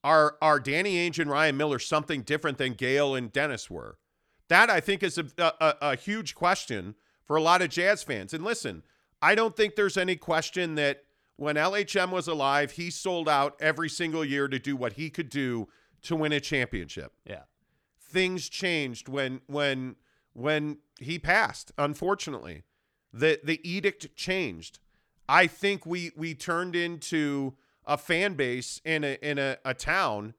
Are, are Danny Ainge and Ryan Miller something different than Gale and Dennis were that I think is a, a a huge question for a lot of jazz fans and listen I don't think there's any question that when LHM was alive he sold out every single year to do what he could do to win a championship yeah things changed when when when he passed unfortunately the the edict changed I think we we turned into a fan base in a in a, a town